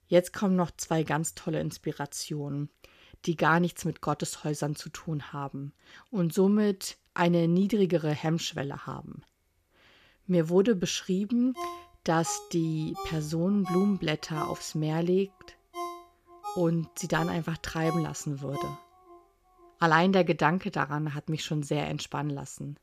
Jetzt kommen noch zwei ganz tolle Inspirationen, die gar nichts mit Gotteshäusern zu tun haben und somit eine niedrigere Hemmschwelle haben. Mir wurde beschrieben, dass die Person Blumenblätter aufs Meer legt und sie dann einfach treiben lassen würde. Allein der Gedanke daran hat mich schon sehr entspannen lassen.